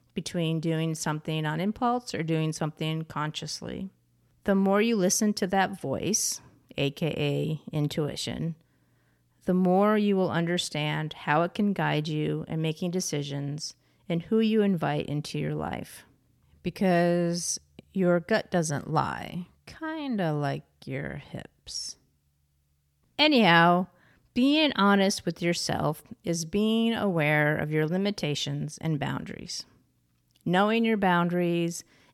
between doing something on impulse or doing something consciously. The more you listen to that voice, AKA intuition, the more you will understand how it can guide you in making decisions and who you invite into your life. Because your gut doesn't lie, kind of like your hips. Anyhow, being honest with yourself is being aware of your limitations and boundaries. Knowing your boundaries